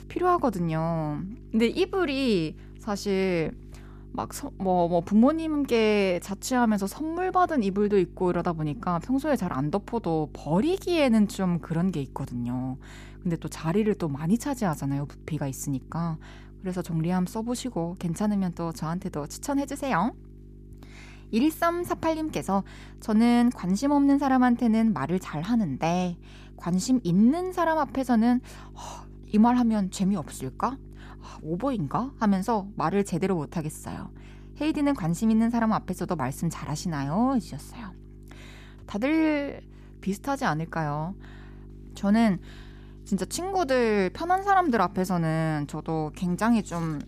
필요하거든요. 근데 이불이 사실, 막, 서, 뭐, 뭐, 부모님께 자취하면서 선물받은 이불도 있고 이러다 보니까 평소에 잘안 덮어도 버리기에는 좀 그런 게 있거든요. 근데 또 자리를 또 많이 차지하잖아요. 부피가 있으니까. 그래서 정리함 써보시고 괜찮으면 또 저한테도 추천해주세요. 일삼사팔님께서 저는 관심 없는 사람한테는 말을 잘 하는데 관심 있는 사람 앞에서는 허, 이말 하면 재미없을까 오버인가 하면서 말을 제대로 못 하겠어요 헤이디는 관심 있는 사람 앞에서도 말씀 잘하시나요 해주셨어요 다들 비슷하지 않을까요 저는 진짜 친구들 편한 사람들 앞에서는 저도 굉장히 좀